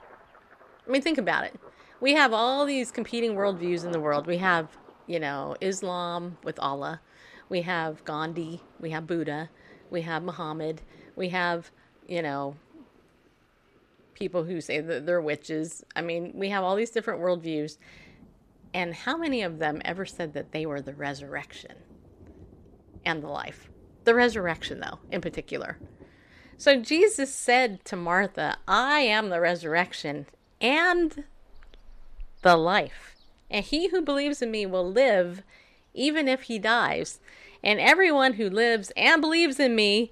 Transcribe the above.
I mean, think about it. We have all these competing worldviews in the world. We have, you know, Islam with Allah, we have Gandhi, we have Buddha, we have Muhammad, we have, you know, people who say that they're witches. I mean, we have all these different worldviews. And how many of them ever said that they were the resurrection and the life? The resurrection, though, in particular. So Jesus said to Martha, I am the resurrection and the life. And he who believes in me will live even if he dies. And everyone who lives and believes in me